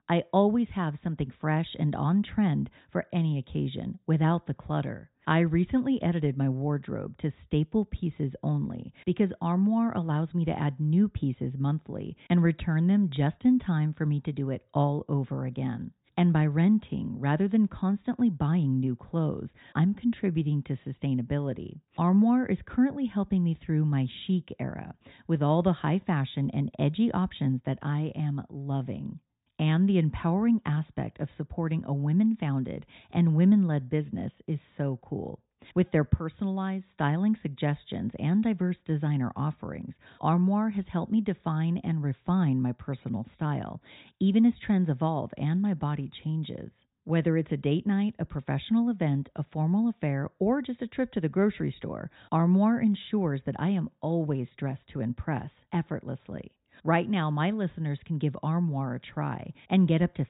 I always have something fresh and on trend for any occasion without the clutter. I recently edited my wardrobe to staple pieces only because Armoire allows me to add new pieces monthly and return them just in time for me to do it all over again and by renting rather than constantly buying new clothes i'm contributing to sustainability armoire is currently helping me through my chic era with all the high fashion and edgy options that i am loving and the empowering aspect of supporting a women-founded and women-led business is so cool with their personalized styling suggestions and diverse designer offerings, Armoire has helped me define and refine my personal style, even as trends evolve and my body changes. Whether it's a date night, a professional event, a formal affair, or just a trip to the grocery store, Armoire ensures that I am always dressed to impress, effortlessly. Right now, my listeners can give Armoire a try and get up to